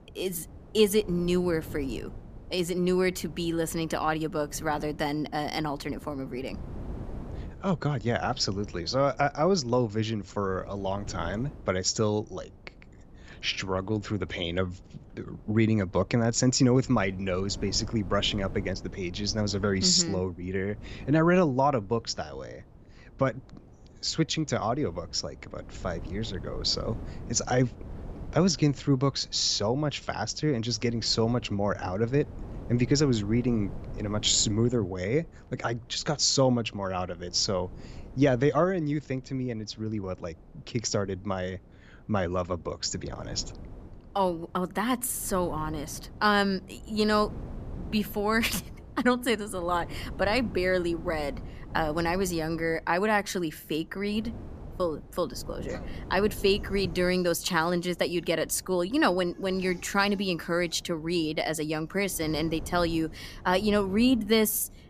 is is it newer for you is it newer to be listening to audiobooks rather than a, an alternate form of reading Oh, God, yeah, absolutely. So I, I was low vision for a long time, but I still like struggled through the pain of reading a book in that sense, you know, with my nose basically brushing up against the pages, and I was a very mm-hmm. slow reader. And I read a lot of books that way. But switching to audiobooks, like about five years ago or so, it's i've I was getting through books so much faster and just getting so much more out of it. And because I was reading in a much smoother way, like I just got so much more out of it. So, yeah, they are a new thing to me, and it's really what like kickstarted my my love of books, to be honest. Oh, oh, that's so honest. Um, you know before, I don't say this a lot, but I barely read. Uh, when I was younger, I would actually fake read. Full full disclosure. I would fake read during those challenges that you'd get at school. You know, when when you're trying to be encouraged to read as a young person, and they tell you, uh, you know, read this.